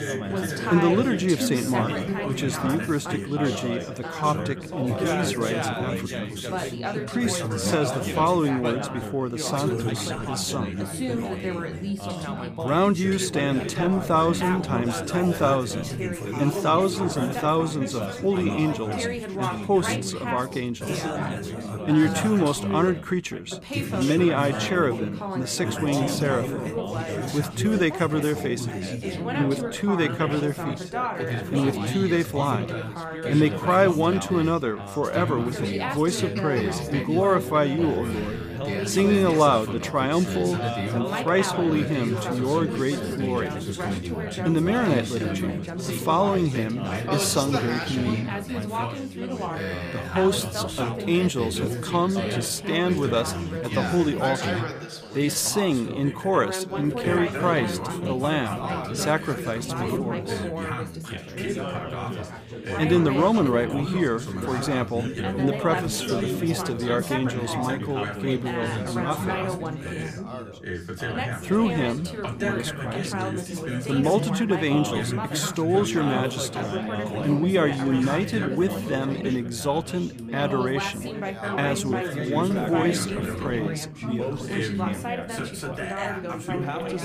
In the Liturgy of St. Mark, which is the Eucharistic liturgy of the Coptic and Guise rites of Africa, the priest says the following words before the Sanctus is sung round you stand ten thousand times ten thousand and thousands and thousands of holy angels and hosts of archangels and your two most honoured creatures the many-eyed cherubim and the six-winged seraphim. with two they cover their faces and with two they cover their feet and with two they fly and they cry one to another forever with a voice of praise and glorify you o lord singing aloud the triumphal. And thrice holy hymn to your great glory. In the Maronite liturgy, the following hymn is sung during communion The hosts of angels have come to stand with us at the holy altar. They sing in chorus and carry Christ, the Lamb, sacrificed before us. And in the Roman Rite, we hear, for example, in the preface for the feast of the archangels Michael, Gabriel, and Raphael. Through him, that is Christ, the multitude of angels extols your majesty, and we are united with them in exultant adoration, as with one voice of praise we acclaim.